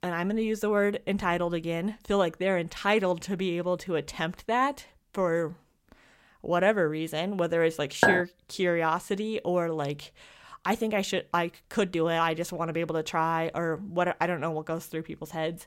and I'm gonna use the word entitled again, feel like they're entitled to be able to attempt that for whatever reason, whether it's like sheer curiosity or like, I think I should I could do it. I just wanna be able to try or what I don't know what goes through people's heads.